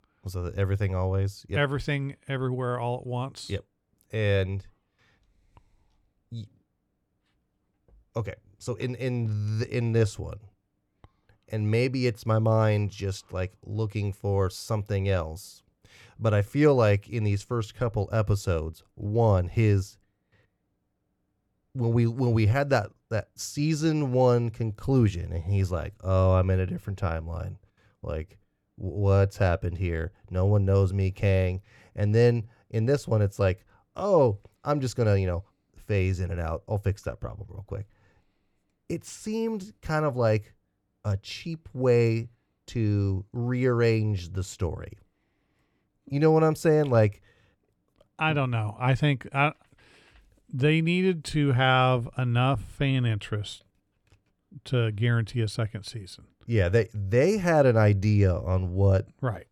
was it everything always yep. everything everywhere all at once. Yep. And okay so in in th- in this one and maybe it's my mind just like looking for something else but i feel like in these first couple episodes one his when we when we had that that season 1 conclusion and he's like oh i'm in a different timeline like what's happened here no one knows me kang and then in this one it's like oh i'm just going to you know phase in and out i'll fix that problem real quick it seemed kind of like a cheap way to rearrange the story. You know what I'm saying? Like, I don't know. I think I, they needed to have enough fan interest to guarantee a second season. yeah, they they had an idea on what right.